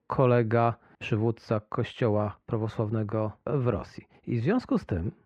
kolega, przywódca kościoła prawosławnego w Rosji. I w związku z tym,